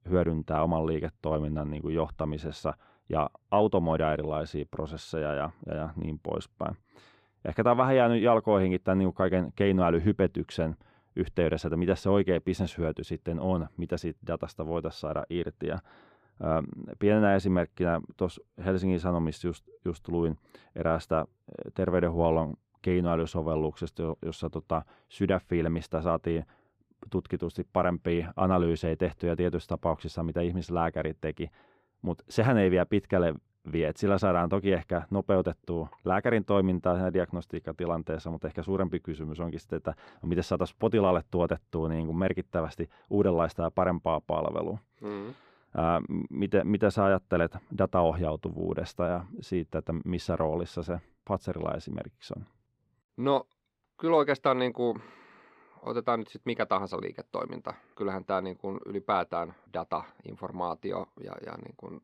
hyödyntää oman liiketoiminnan niin kuin johtamisessa ja automoida erilaisia prosesseja ja, ja, ja niin poispäin. Ja ehkä tämä on vähän jäänyt jalkoihinkin tämän niin kuin kaiken keinoälyhypetyksen yhteydessä, että mitä se oikea bisneshyöty sitten on, mitä siitä datasta voitaisiin saada irti. pienenä esimerkkinä tuossa Helsingin Sanomissa just, just luin eräästä terveydenhuollon keinoälysovelluksesta, jossa tota sydäfilmistä saatiin tutkitusti parempia analyysejä tehtyjä tietyissä tapauksissa, mitä ihmislääkäri teki. Mutta sehän ei vielä pitkälle sillä saadaan toki ehkä nopeutettua lääkärin toimintaa siinä diagnostiikkatilanteessa, mutta ehkä suurempi kysymys onkin sitten, että miten saataisiin potilaalle tuotettua niin kuin merkittävästi uudenlaista ja parempaa palvelua. Hmm. Miten mitä sä ajattelet dataohjautuvuudesta ja siitä, että missä roolissa se patserilla esimerkiksi on? No kyllä oikeastaan niin kuin otetaan nyt sitten mikä tahansa liiketoiminta. Kyllähän tämä niinku ylipäätään data, informaatio ja, ja niinku